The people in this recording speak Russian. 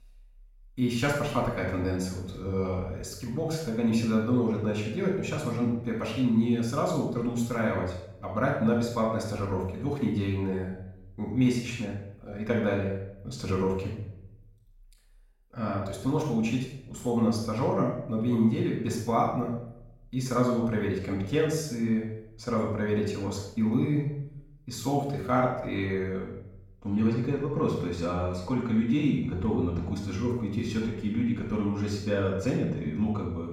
И сейчас пошла такая тенденция. Вот э, скиллбоксы, так они всегда давно ну, уже начали делать, но сейчас уже пошли не сразу трудоустраивать, а брать на бесплатные стажировки, двухнедельные, месячные э, и так далее стажировки. А, то есть ты можешь получить условно стажера на две недели бесплатно, и сразу его проверить, компетенции, сразу проверить его скиллы, и софт, и хард, и. У меня возникает вопрос, то есть, а сколько людей готовы на такую стажировку идти? Все-таки люди, которые уже себя ценят, ну, как бы